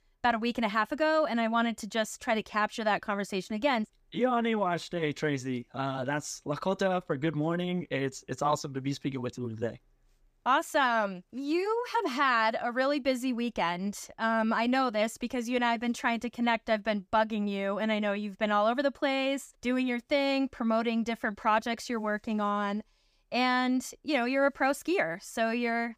about a week and a half ago. And I wanted to just try to capture that conversation again. Yoni, wash day, Tracy. That's Lakota for good morning. It's It's awesome to be speaking with you today awesome you have had a really busy weekend um, i know this because you and i have been trying to connect i've been bugging you and i know you've been all over the place doing your thing promoting different projects you're working on and you know you're a pro skier so you're